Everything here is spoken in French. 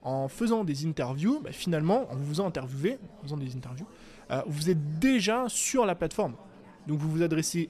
En faisant des interviews, bah finalement en vous faisant interviewer, en faisant des interviews, euh, vous êtes déjà sur la plateforme. Donc vous vous adressez